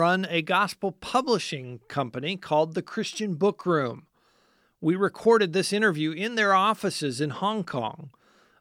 a gospel publishing company called the Christian Book Room. We recorded this interview in their offices in Hong Kong.